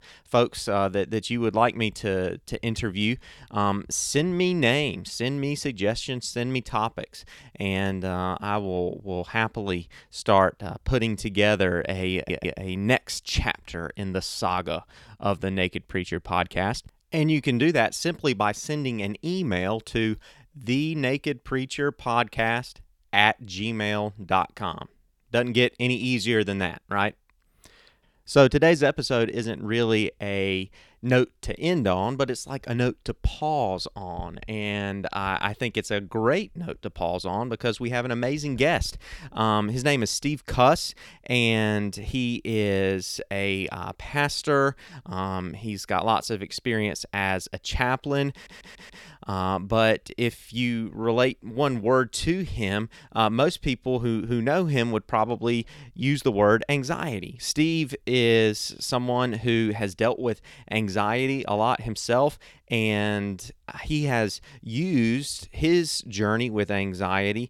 folks uh, that, that you would like me to, to interview. Um, send me names, send me suggestions, send me topics, and uh, i will, will happily start uh, putting together a, a next chapter in the saga of the naked preacher podcast. and you can do that simply by sending an email to the naked preacher podcast. At gmail.com. Doesn't get any easier than that, right? So today's episode isn't really a Note to end on, but it's like a note to pause on. And uh, I think it's a great note to pause on because we have an amazing guest. Um, his name is Steve Cuss, and he is a uh, pastor. Um, he's got lots of experience as a chaplain. Uh, but if you relate one word to him, uh, most people who, who know him would probably use the word anxiety. Steve is someone who has dealt with anxiety a lot himself and he has used his journey with anxiety